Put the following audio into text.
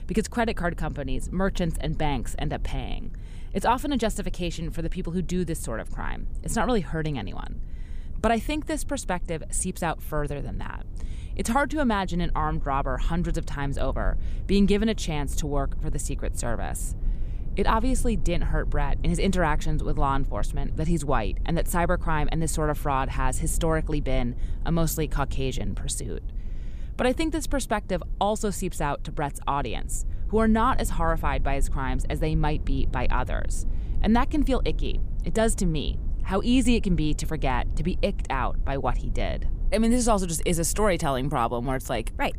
because credit card companies, merchants, and banks end up paying. It's often a justification for the people who do this sort of crime. It's not really hurting anyone. But I think this perspective seeps out further than that. It's hard to imagine an armed robber hundreds of times over being given a chance to work for the Secret Service. It obviously didn't hurt Brett in his interactions with law enforcement that he's white and that cybercrime and this sort of fraud has historically been a mostly Caucasian pursuit. But I think this perspective also seeps out to Brett's audience, who are not as horrified by his crimes as they might be by others. And that can feel icky. It does to me. How easy it can be to forget to be icked out by what he did. I mean, this is also just is a storytelling problem where it's like, right,